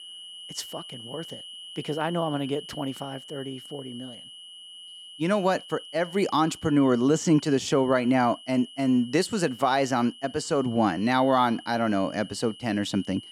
it's fucking worth it because i know i'm gonna get 25 30 40 million. you know what for every entrepreneur listening to the show right now and and this was advised on episode one now we're on i don't know episode ten or something